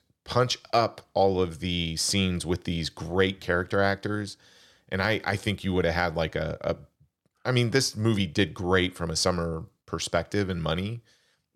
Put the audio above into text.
punch up all of the scenes with these great character actors. And I I think you would have had like a, a I mean, this movie did great from a summer perspective and money,